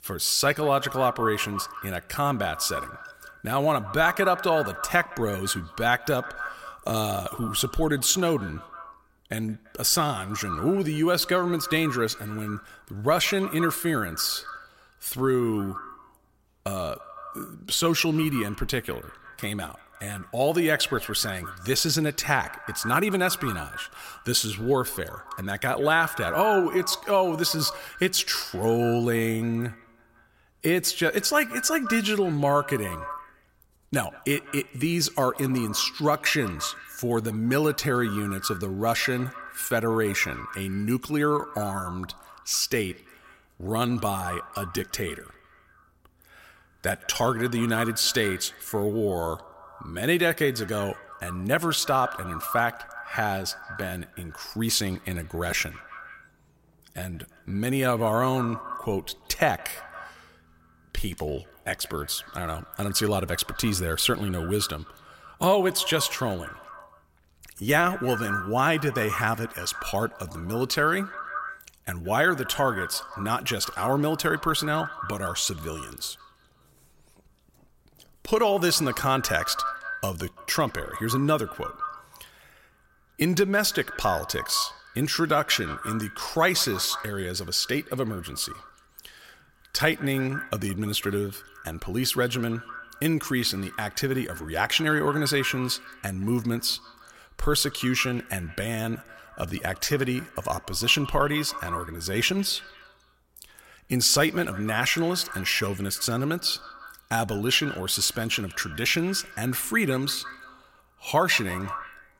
for psychological operations in a combat setting now i want to back it up to all the tech bros who backed up uh, who supported snowden and assange and oh the us government's dangerous and when the russian interference through uh, social media in particular came out and all the experts were saying this is an attack. it's not even espionage. this is warfare. and that got laughed at. oh, it's, oh, this is, it's trolling. it's just, it's like, it's like digital marketing. now, it, it, these are in the instructions for the military units of the russian federation, a nuclear-armed state run by a dictator. that targeted the united states for war. Many decades ago and never stopped, and in fact, has been increasing in aggression. And many of our own, quote, tech people, experts I don't know, I don't see a lot of expertise there, certainly no wisdom. Oh, it's just trolling. Yeah, well, then why do they have it as part of the military? And why are the targets not just our military personnel, but our civilians? Put all this in the context of the Trump era. Here's another quote. In domestic politics, introduction in the crisis areas of a state of emergency, tightening of the administrative and police regimen, increase in the activity of reactionary organizations and movements, persecution and ban of the activity of opposition parties and organizations, incitement of nationalist and chauvinist sentiments. Abolition or suspension of traditions and freedoms, harshening